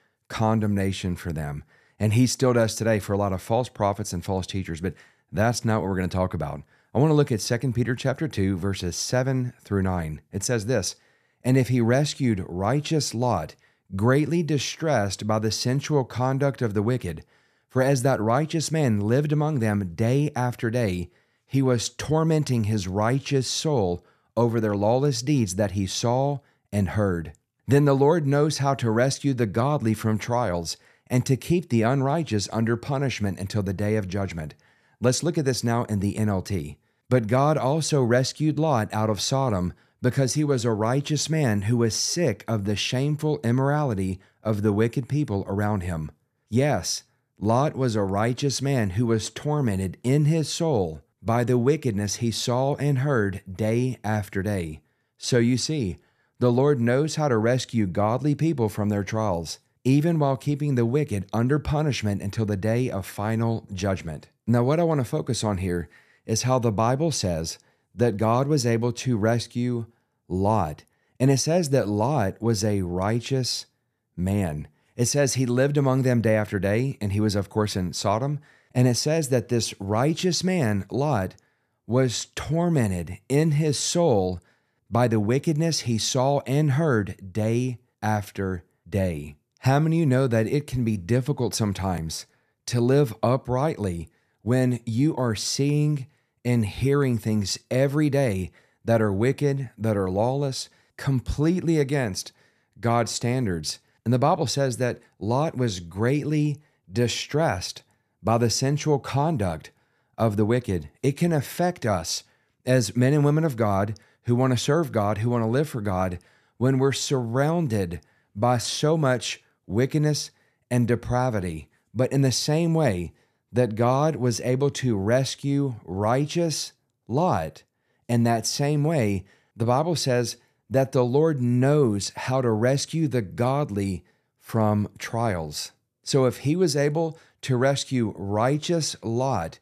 condemnation for them and he still does today for a lot of false prophets and false teachers but that's not what we're going to talk about i want to look at 2 peter chapter 2 verses 7 through 9 it says this and if he rescued righteous lot Greatly distressed by the sensual conduct of the wicked, for as that righteous man lived among them day after day, he was tormenting his righteous soul over their lawless deeds that he saw and heard. Then the Lord knows how to rescue the godly from trials and to keep the unrighteous under punishment until the day of judgment. Let's look at this now in the NLT. But God also rescued Lot out of Sodom. Because he was a righteous man who was sick of the shameful immorality of the wicked people around him. Yes, Lot was a righteous man who was tormented in his soul by the wickedness he saw and heard day after day. So you see, the Lord knows how to rescue godly people from their trials, even while keeping the wicked under punishment until the day of final judgment. Now, what I want to focus on here is how the Bible says, that God was able to rescue Lot. And it says that Lot was a righteous man. It says he lived among them day after day, and he was, of course, in Sodom. And it says that this righteous man, Lot, was tormented in his soul by the wickedness he saw and heard day after day. How many of you know that it can be difficult sometimes to live uprightly when you are seeing? And hearing things every day that are wicked, that are lawless, completely against God's standards. And the Bible says that Lot was greatly distressed by the sensual conduct of the wicked. It can affect us as men and women of God who want to serve God, who want to live for God, when we're surrounded by so much wickedness and depravity. But in the same way, that God was able to rescue righteous Lot. In that same way, the Bible says that the Lord knows how to rescue the godly from trials. So, if he was able to rescue righteous Lot,